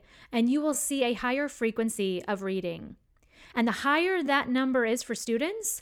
and you will see a higher frequency of reading. And the higher that number is for students,